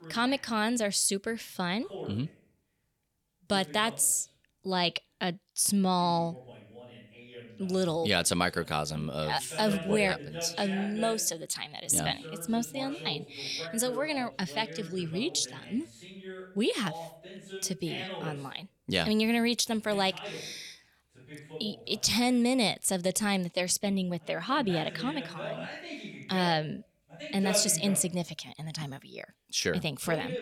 comic cons are super fun. Mm hmm but that's like a small little yeah it's a microcosm of, uh, of, of what where happens of most of the time that is yeah. spending it's mostly online and so if we're going to effectively reach them we have to be online yeah i mean you're going to reach them for like 10 minutes of the time that they're spending with their hobby at a comic-con um, and that's just insignificant in the time of a year sure i think for them